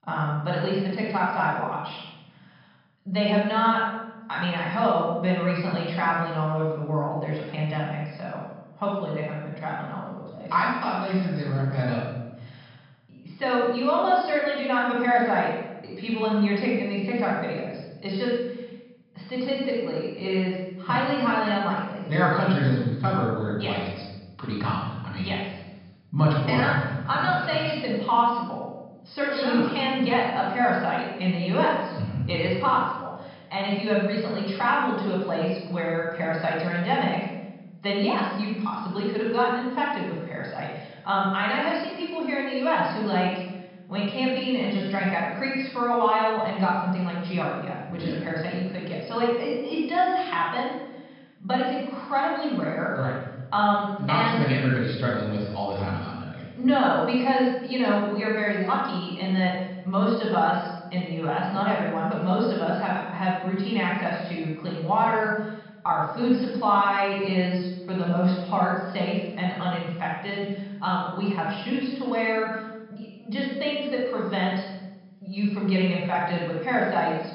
um, but at least the tiktoks i watched they have not i mean i hope been recently traveling all over the world there's a pandemic so Hopefully they haven't been traveling all over the place. I thought they said they wrapped that up. So you almost certainly do not have a parasite. People in your tic- in these TikTok videos, it's just statistically, it is highly, highly unlikely. There are countries, as we've covered, where yes. like it's pretty common. I mean, yes, much more and I'm, common. Than I'm not the saying US. it's impossible. Certainly, sure. you can get yeah. a parasite in the U.S. Mm-hmm. It is possible, and if you have recently traveled to a place where parasites are endemic. Then yes, you possibly could have gotten infected with a parasite. Um, I and I have seen people here in the U.S. who like went camping and just drank out of creeks for a while and got something like Giardia, which yeah. is a parasite you could get. So like it, it does happen, but it's incredibly rare, right? Um, not and something everybody's struggling with all the time without knowing it. No, because you know we are very lucky in that most of us in the U.S. not everyone, but most of us have have routine access to clean water. Our food supply is for the most part safe and uninfected. Um, we have shoes to wear, y- just things that prevent you from getting infected with parasites